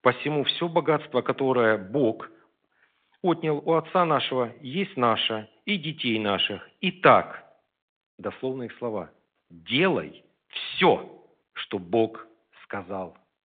Посему все богатство, которое Бог отнял у отца нашего, есть наше и детей наших. Итак, дословные слова, делай все, что Бог сказал